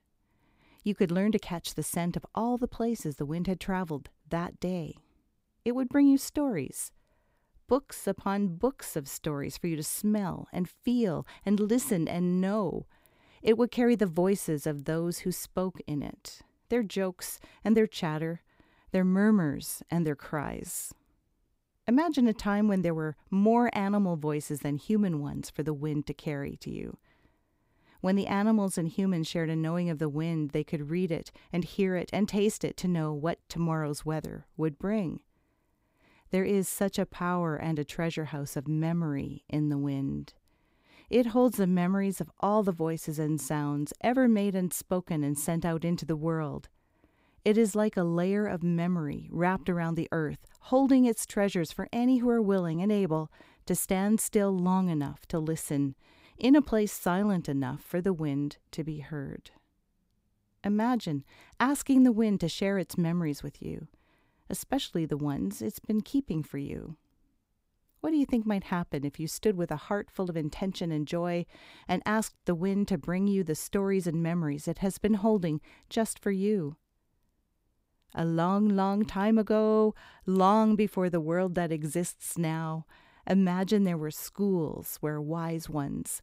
You could learn to catch the scent of all the places the wind had traveled that day. It would bring you stories, books upon books of stories for you to smell and feel and listen and know. It would carry the voices of those who spoke in it. Their jokes and their chatter, their murmurs and their cries. Imagine a time when there were more animal voices than human ones for the wind to carry to you. When the animals and humans shared a knowing of the wind, they could read it and hear it and taste it to know what tomorrow's weather would bring. There is such a power and a treasure house of memory in the wind. It holds the memories of all the voices and sounds ever made and spoken and sent out into the world. It is like a layer of memory wrapped around the earth, holding its treasures for any who are willing and able to stand still long enough to listen, in a place silent enough for the wind to be heard. Imagine asking the wind to share its memories with you, especially the ones it's been keeping for you. What do you think might happen if you stood with a heart full of intention and joy and asked the wind to bring you the stories and memories it has been holding just for you? A long, long time ago, long before the world that exists now, imagine there were schools where wise ones,